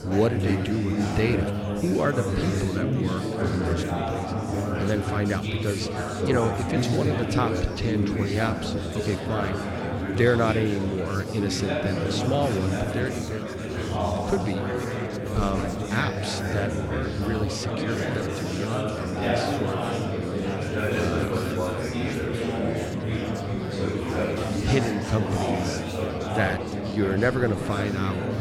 What did they do with the data? Who are the people that work in those companies? And then find out because you know, if it's one of the top 10 20 apps, okay, fine, they're not any more innocent than the small one, but there could be um, apps that aren't really secure for them to be on from these sort of really uh. uh Hidden companies that you're never going to find out